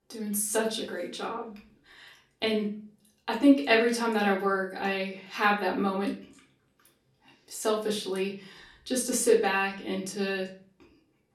doing such a great job. And I think every time that I work, I have that moment selfishly. Just to sit back and to,